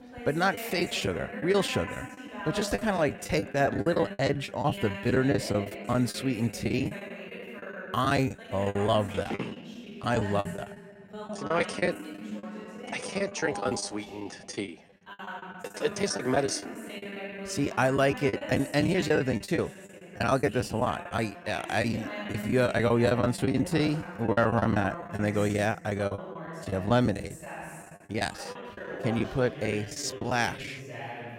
but not fake sugar real sugar but just to kind of like take that little edge off the bitterness of unsweetened tea i love that i love that see now i can't i can't drink unsweetened tea it, it tastes like medicine to me see i like it and and here's the other thing too and I'll get this a lot. I, I, if you, I go. You have unsweetened tea wherever I'm at, and they go, yeah. I go. Do you have lemonade? Yes. Can you put a splash